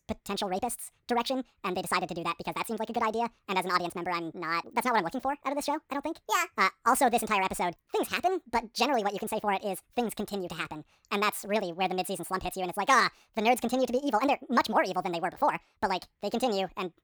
potential rapists direction and they decided to do that because that seemed like a good idea and as an audience member I'm not that's not what I'm looking for out of this show, I don't think. Yeah. Uh also, this entire episode, things happen, but generally what you can say for it is things continue to happen. And that's really where the mid season slump hits you. And it's like, ah, oh, the nerds continue to be evil. And they're much more evil than they were before. But like, they continue. And